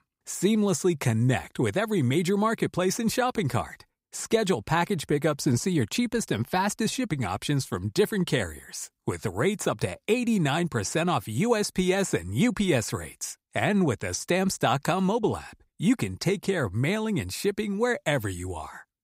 Seamlessly connect with every major marketplace and shopping cart. Schedule package pickups and see your cheapest and fastest shipping options from different carriers. With rates up to 89% off USPS and UPS rates. And with the Stamps.com mobile app, you can take care of mailing and shipping wherever you are.